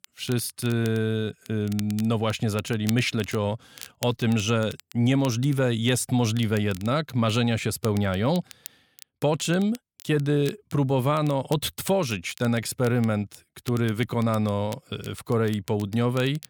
wszyscy no właśnie zaczęli myśleć o, o tym, że niemożliwe jest możliwe jednak, marzenia się spełniają. Po czym. Kiedy próbowano odtworzyć ten eksperyment, który wykonano w Korei Południowej,